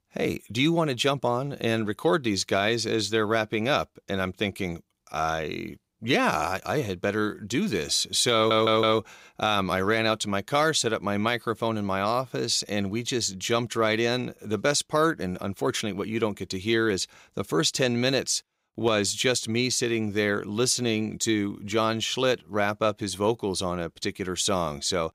"Hey, do you want to jump on and record these guys as they're wrapping up?" And I'm thinking, I, yeah, I, I had better do this. So um, I ran out to my car, set up my microphone in my office, and we just jumped right in. The best part, and unfortunately, what you don't get to hear is the first 10 minutes was just me sitting there listening to John Schlitt wrap up his vocals on a particular song. So